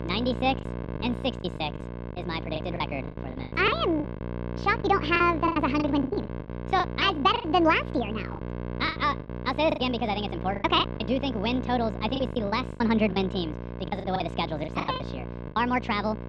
six and sixty six. Is my predicted record for the Mets? I am shocked you don't have them as a 100 win team. So, I, as better than last year now? I, I, I'll say this again because I think it's important. Okay. I do think win totals, I think we see less 100 win teams because of the way the schedules are set okay. up this year. Far more travel,